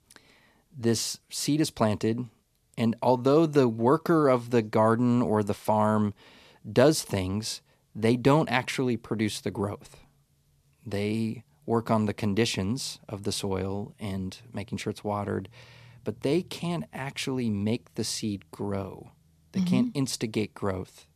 this seed is planted. And although the worker of the garden or the farm does things, they don't actually produce the growth. They work on the conditions of the soil and making sure it's watered but they can't actually make the seed grow they mm-hmm. can't instigate growth